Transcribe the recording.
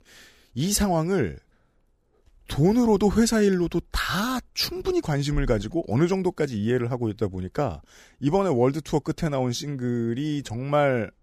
이 상황을 돈으로도 회사일로도 다 충분히 관심을 가지고 어느 정도까지 이해를 하고 있다 보니까 이번에 월드 투어 끝에 나온 싱글이 정말